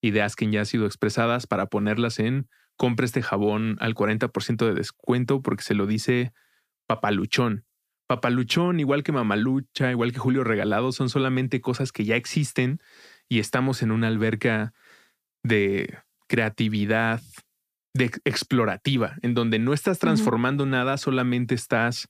ideas que ya han sido expresadas para ponerlas en... Compre este jabón al 40% de descuento, porque se lo dice papaluchón. Papaluchón, igual que mamalucha, igual que Julio Regalado, son solamente cosas que ya existen y estamos en una alberca de creatividad de explorativa, en donde no estás transformando uh-huh. nada, solamente estás